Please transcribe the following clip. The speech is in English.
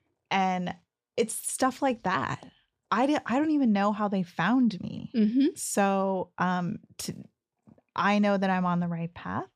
And it's stuff like that. I, didn't, I don't even know how they found me. Mm-hmm. So um, to, I know that I'm on the right path